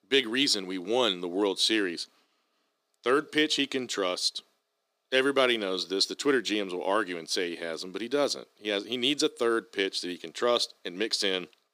Big reason we won the World Series. Third pitch he can trust. Everybody knows this. The Twitter GMs will argue and say he has them, but he doesn't. He has. He needs a third pitch that he can trust and mix in.